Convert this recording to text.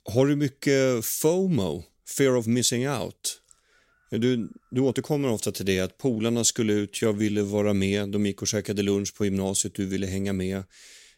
Har du mycket FOMO, fear of missing out? Är du... Du återkommer ofta till det att polarna skulle ut, jag ville vara med, de gick och käkade lunch på gymnasiet, du ville hänga med.